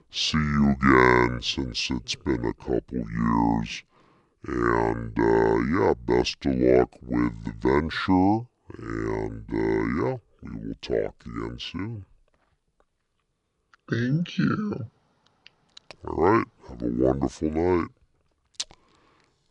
see you again since it's been a couple years. And uh, yeah, best of luck with the venture. And uh, yeah, we will talk again soon. Thank you. All right. Have a wonderful night.